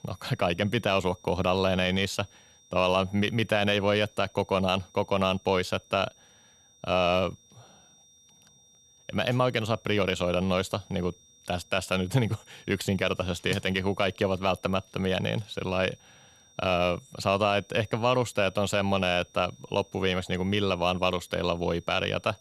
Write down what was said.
no, kaiken pitää osua kohdalleen, ei niissä tavallaan mitään ei voi jättää kokonaan, kokonaan pois, että... Öö, en, mä, en mä oikein osaa priorisoida noista niin tässä nyt yksinkertaisesti etenkin, kun kaikki ovat välttämättömiä, niin sellaisi, sanotaan, että ehkä varusteet on semmoinen, että loppuviimeksi millä vaan varusteilla voi pärjätä,